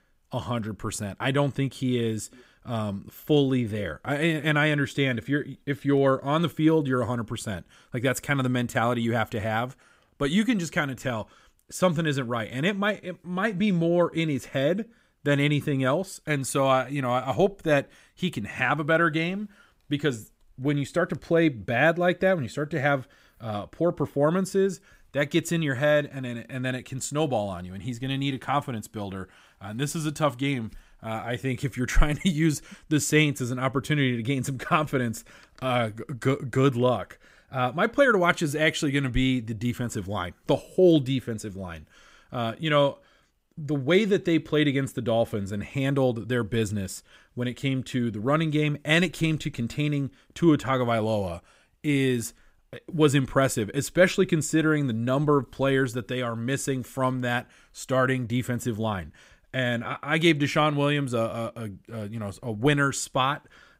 100%. I don't think he is um fully there. I, and I understand if you're if you're on the field you're 100%. Like that's kind of the mentality you have to have, but you can just kind of tell something isn't right and it might it might be more in his head than anything else. And so I, you know, I hope that he can have a better game because when you start to play bad like that, when you start to have uh, poor performances, that gets in your head, and then, and then it can snowball on you. And he's going to need a confidence builder. And this is a tough game, uh, I think. If you're trying to use the Saints as an opportunity to gain some confidence, uh, g- good luck. Uh, my player to watch is actually going to be the defensive line, the whole defensive line. Uh, you know, the way that they played against the Dolphins and handled their business. When it came to the running game and it came to containing Tua Tagovailoa, is was impressive, especially considering the number of players that they are missing from that starting defensive line. And I gave Deshaun Williams a, a, a you know a winner spot,